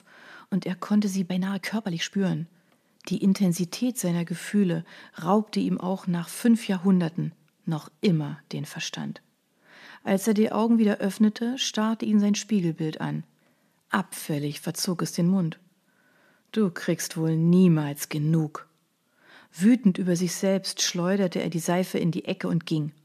und er konnte sie beinahe körperlich spüren die intensität seiner gefühle raubte ihm auch nach fünf jahrhunderten noch immer den verstand als er die augen wieder öffnete starrte ihn sein spiegelbild an abfällig verzog es den mund Du kriegst wohl niemals genug. Wütend über sich selbst schleuderte er die Seife in die Ecke und ging.